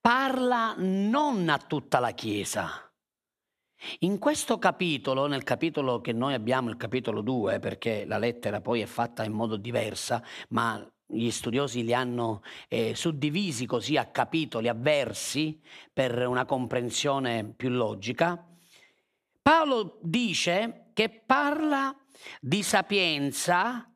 parla non a tutta la Chiesa. In questo capitolo, nel capitolo che noi abbiamo, il capitolo 2, perché la lettera poi è fatta in modo diversa, ma gli studiosi li hanno eh, suddivisi così a capitoli, a versi, per una comprensione più logica, Paolo dice che parla di sapienza,